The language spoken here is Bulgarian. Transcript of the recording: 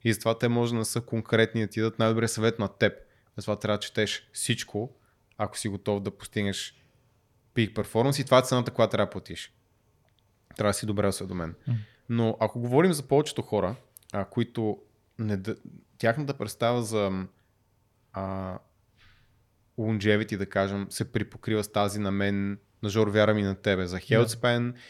И затова те може да са конкретни да ти дадат най добре съвет на теб. Затова трябва да четеш всичко, ако си готов да постигнеш пик перформанс и това е цената, която трябва да платиш. Трябва да си добре осведомен. Да но ако говорим за повечето хора, Uh, които не да... тяхната представа за а, uh, да кажем, се припокрива с тази на мен, на Жор и на тебе, за Хелцпен yeah.